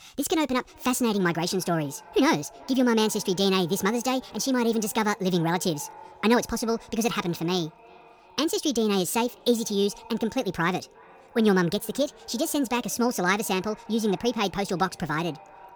this can open up fascinating migration stories. Who knows? Give your mum Ancestry DNA this Mother's Day and she might even discover living relatives. I know it's possible because it happened for me. Ancestry DNA is safe, easy to use, and completely private. When your mum gets the kit, she just sends back a small saliva sample using the prepaid postal box provided.